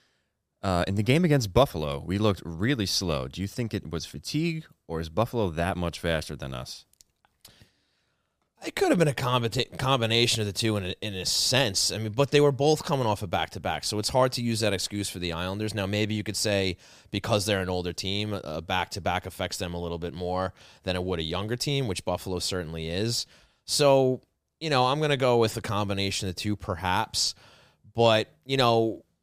in the game against Buffalo, we looked really slow. Do you think it was fatigue, or is Buffalo that much faster than us? It could have been a combination of the two in a, in a sense, I mean, but they were both coming off a back-to-back, so it's hard to use that excuse for the Islanders. Now, maybe you could say because they're an older team, a back-to-back affects them a little bit more than it would a younger team, which Buffalo certainly is. So, you know, I'm going to go with a combination of the two perhaps, but, you know,